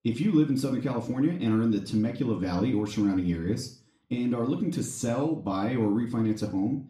If you live in Southern California and are in the Temecula Valley or surrounding areas and are looking to sell, buy, or refinance a home,